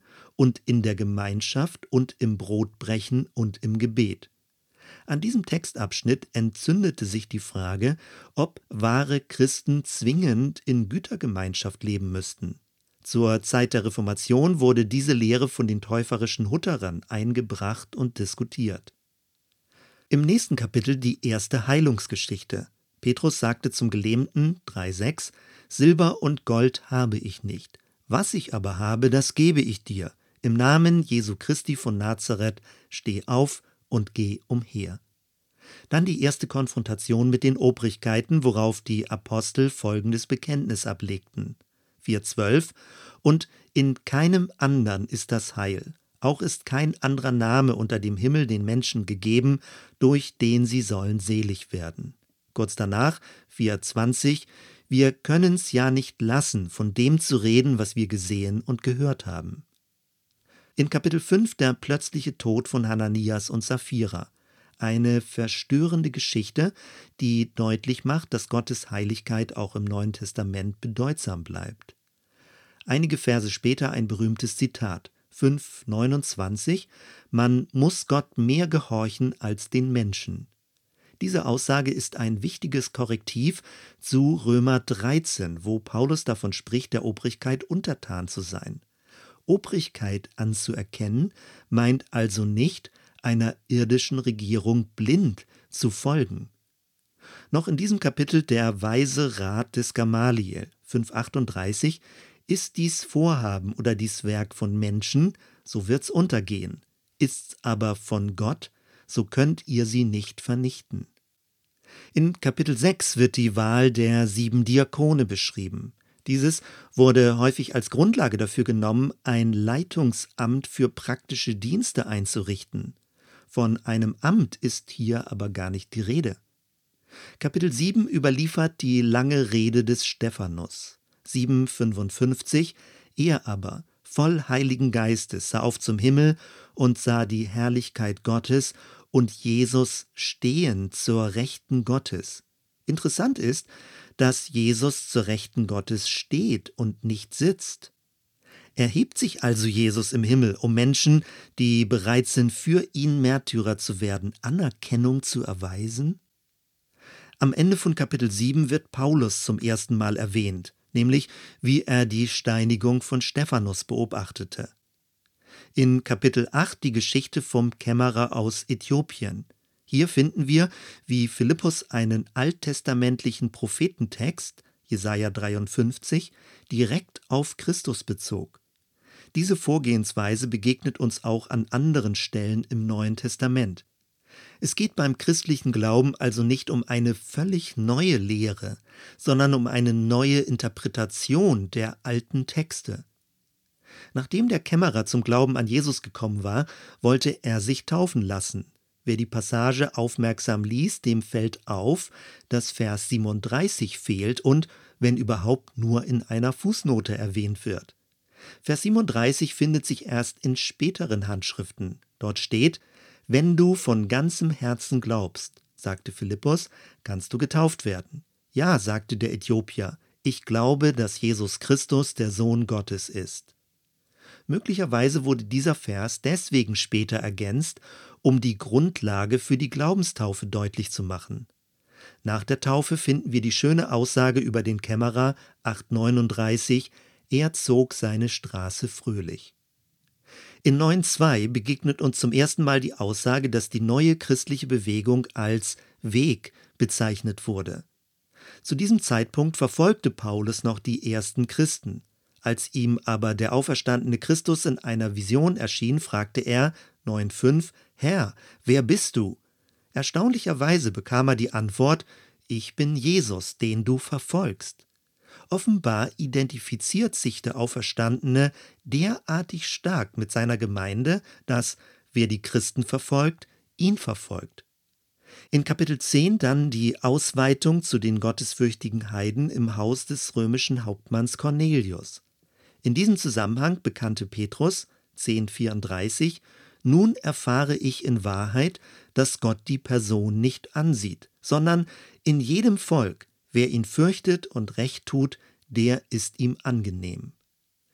und in der Gemeinschaft und im Brotbrechen und im Gebet. An diesem Textabschnitt entzündete sich die Frage, ob wahre Christen zwingend in Gütergemeinschaft leben müssten. Zur Zeit der Reformation wurde diese Lehre von den täuferischen Hutterern eingebracht und diskutiert. Im nächsten Kapitel die erste Heilungsgeschichte. Petrus sagte zum Gelähmten 3:6 Silber und Gold habe ich nicht, was ich aber habe, das gebe ich dir. Im Namen Jesu Christi von Nazareth steh auf und geh umher. Dann die erste Konfrontation mit den Obrigkeiten, worauf die Apostel folgendes Bekenntnis ablegten. 4:12 Und in keinem andern ist das Heil auch ist kein anderer name unter dem himmel den menschen gegeben durch den sie sollen selig werden. kurz danach 4:20 wir können's ja nicht lassen von dem zu reden was wir gesehen und gehört haben. in kapitel 5 der plötzliche tod von hananias und sapphira, eine verstörende geschichte, die deutlich macht, dass gottes heiligkeit auch im neuen testament bedeutsam bleibt. einige verse später ein berühmtes zitat 5,29 Man muss Gott mehr gehorchen als den Menschen. Diese Aussage ist ein wichtiges Korrektiv zu Römer 13, wo Paulus davon spricht, der Obrigkeit untertan zu sein. Obrigkeit anzuerkennen, meint also nicht, einer irdischen Regierung blind zu folgen. Noch in diesem Kapitel der weise Rat des Gamaliel, 5,38 ist dies Vorhaben oder dies Werk von Menschen, so wird's untergehen. Ist's aber von Gott, so könnt ihr sie nicht vernichten. In Kapitel 6 wird die Wahl der sieben Diakone beschrieben. Dieses wurde häufig als Grundlage dafür genommen, ein Leitungsamt für praktische Dienste einzurichten. Von einem Amt ist hier aber gar nicht die Rede. Kapitel 7 überliefert die lange Rede des Stephanus. 755, er aber, voll heiligen Geistes, sah auf zum Himmel und sah die Herrlichkeit Gottes und Jesus stehen zur rechten Gottes. Interessant ist, dass Jesus zur rechten Gottes steht und nicht sitzt. Erhebt sich also Jesus im Himmel, um Menschen, die bereit sind, für ihn Märtyrer zu werden, Anerkennung zu erweisen? Am Ende von Kapitel 7 wird Paulus zum ersten Mal erwähnt. Nämlich wie er die Steinigung von Stephanus beobachtete. In Kapitel 8 die Geschichte vom Kämmerer aus Äthiopien. Hier finden wir, wie Philippus einen alttestamentlichen Prophetentext, Jesaja 53, direkt auf Christus bezog. Diese Vorgehensweise begegnet uns auch an anderen Stellen im Neuen Testament. Es geht beim christlichen Glauben also nicht um eine völlig neue Lehre, sondern um eine neue Interpretation der alten Texte. Nachdem der Kämmerer zum Glauben an Jesus gekommen war, wollte er sich taufen lassen. Wer die Passage aufmerksam liest, dem fällt auf, dass Vers 37 fehlt und, wenn überhaupt, nur in einer Fußnote erwähnt wird. Vers 37 findet sich erst in späteren Handschriften. Dort steht, wenn du von ganzem Herzen glaubst, sagte Philippos, kannst du getauft werden. Ja, sagte der Äthiopier, ich glaube, dass Jesus Christus der Sohn Gottes ist. Möglicherweise wurde dieser Vers deswegen später ergänzt, um die Grundlage für die Glaubenstaufe deutlich zu machen. Nach der Taufe finden wir die schöne Aussage über den Kämmerer 839, er zog seine Straße fröhlich. In 9.2 begegnet uns zum ersten Mal die Aussage, dass die neue christliche Bewegung als Weg bezeichnet wurde. Zu diesem Zeitpunkt verfolgte Paulus noch die ersten Christen. Als ihm aber der auferstandene Christus in einer Vision erschien, fragte er 9.5. Herr, wer bist du? Erstaunlicherweise bekam er die Antwort, ich bin Jesus, den du verfolgst. Offenbar identifiziert sich der Auferstandene derartig stark mit seiner Gemeinde, dass wer die Christen verfolgt, ihn verfolgt. In Kapitel 10 dann die Ausweitung zu den gottesfürchtigen Heiden im Haus des römischen Hauptmanns Cornelius. In diesem Zusammenhang bekannte Petrus 10.34 Nun erfahre ich in Wahrheit, dass Gott die Person nicht ansieht, sondern in jedem Volk. Wer ihn fürchtet und recht tut, der ist ihm angenehm.